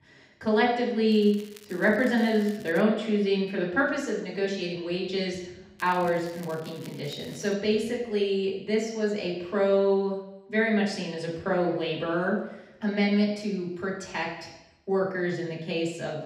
collectively through representatives for their own choosing, for the purpose of negotiating wages, hours, and working conditions. So, basically, this was a pro, very much seen as a pro labor amendment to protect workers in the case of